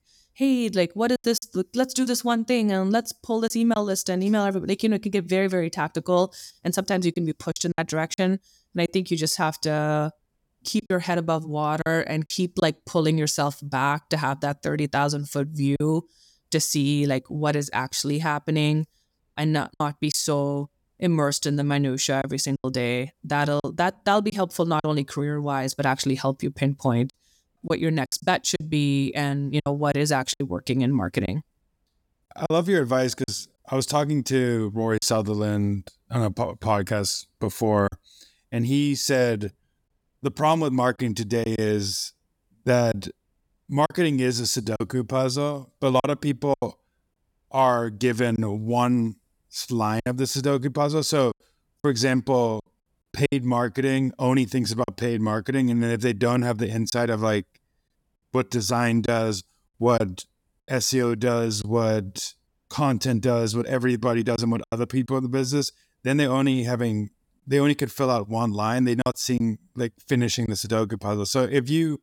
hey, like, what is this? Let's do this one thing and let's pull this email list and email everybody. Like, you know, it can get very, very tactical. And sometimes you can be pushed in that direction. And I think you just have to keep your head above water and keep like pulling yourself back to have that 30,000 foot view to see like what is actually happening and not, not be so immersed in the minutiae every single day that'll that that'll be helpful not only career-wise but actually help you pinpoint what your next bet should be and you know what is actually working in marketing i love your advice because i was talking to rory sutherland on a po- podcast before and he said the problem with marketing today is that marketing is a sudoku puzzle but a lot of people are given one Line of the Sudoku puzzle. So, for example, paid marketing. Only thinks about paid marketing, and then if they don't have the insight of like what design does, what SEO does, what content does, what everybody does, and what other people in the business, then they only having they only could fill out one line. They're not seeing like finishing the Sudoku puzzle. So, if you